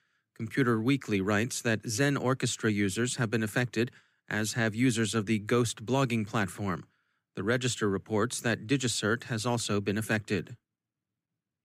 Computer Weekly writes that Zen Orchestra users have been affected, as have users of the Ghost blogging platform. The Register reports that Digicert has also been affected.